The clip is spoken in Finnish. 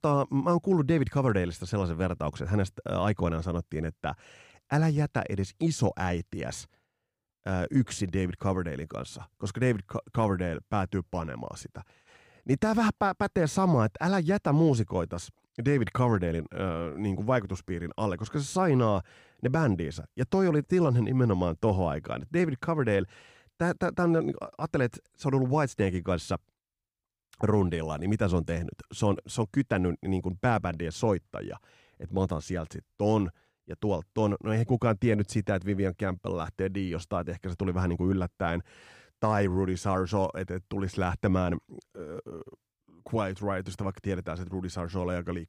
mä oon kuullut David Coverdaleista sellaisen vertauksen, että hänestä aikoinaan sanottiin, että älä jätä edes isoäitiäs yksi David Coverdalein kanssa, koska David Co- Coverdale päätyy panemaan sitä. Niin tää vähän pä- pätee sama, että älä jätä muusikoitas David Coverdalein niin vaikutuspiirin alle, koska se sainaa ne bändiinsä. Ja toi oli tilanne nimenomaan tohon aikaan. Että David Coverdale, tää, tää, että ollut White kanssa rundilla, niin mitä se on tehnyt? Se on, on kytännyt niin kuin pääbändien soittajia, että mä otan sieltä ton ja tuolta ton. No ei kukaan tiennyt sitä, että Vivian Campbell lähtee diosta, että ehkä se tuli vähän niin kuin yllättäen, tai Rudy Sarso, että tulisi lähtemään öö, Quiet Riotista vaikka tiedetään, että Rudy Sarjola ja